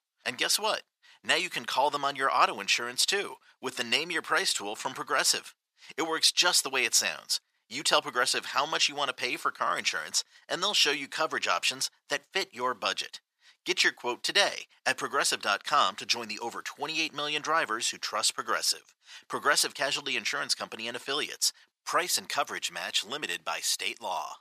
And guess what? Now you can call them on your auto insurance too with the Name Your Price tool from Progressive. It works just the way it sounds. You tell Progressive how much you want to pay for car insurance, and they'll show you coverage options that fit your budget. Get your quote today at progressive.com to join the over 28 million drivers who trust Progressive. Progressive Casualty Insurance Company and Affiliates. Price and coverage match limited by state law.